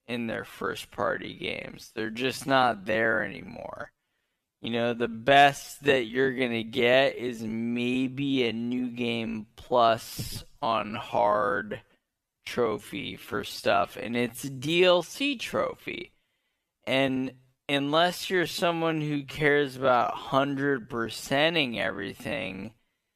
in their first party games. They're just not there anymore. You know, the best that you're going to get is maybe a new game plus on hard. Trophy for stuff, and it's a DLC trophy. And unless you're someone who cares about 100%ing everything,